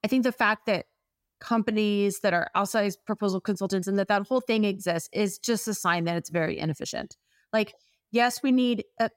I think the fact that companies that are outside proposal consultants and that that whole thing exists is just a sign that it's very inefficient. Like, Yes, we need uh,